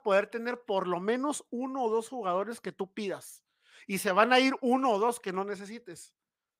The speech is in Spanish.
poder tener por lo menos uno o dos jugadores que tú pidas y se van a ir uno o dos que no necesites